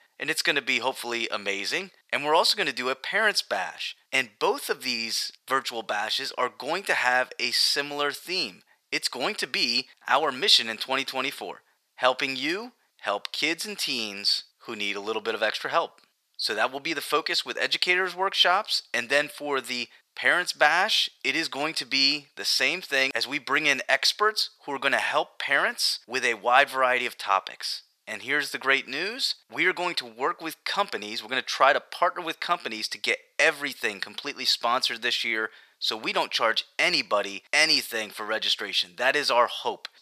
and it's gonna be hopefully amazing. And we're also gonna do a parent's bash. And both of these virtual bashes are going to have a similar theme. It's going to be our mission in 2024 helping you help kids and teens who need a little bit of extra help. So that will be the focus with educators' workshops. And then for the parents' bash, it is going to be the same thing as we bring in experts who are going to help parents with a wide variety of topics. And here's the great news. We are going to work with companies. We're going to try to partner with companies to get everything completely sponsored this year so we don't charge anybody anything for registration. That is our hope.